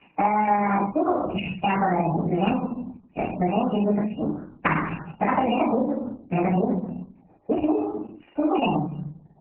Uh... 5, deixa eu pegar a calculadora aqui, 200, deixa eu ver, 200 dividido por 5, tá, eu captei 200 leads, 200 leads, e fiz 5 vendas,